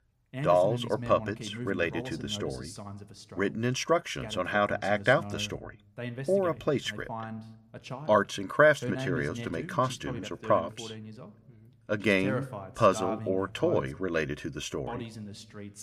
Dolls or puppets related to the story, written instructions on how to act out the story, or a play script, arts and crafts materials to make costumes or props, a game, puzzle, or toy related to the story,